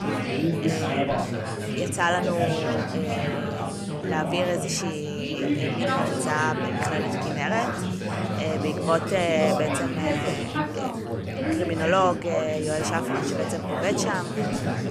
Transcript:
Uh, יצא לנו uh, להעביר איזושהי מיני הרצאה במכללת כנרת, mm-hmm. uh, בעקבות uh, בעצם uh, uh, קרימינולוג uh, יואל שפרן שבעצם עובד שם.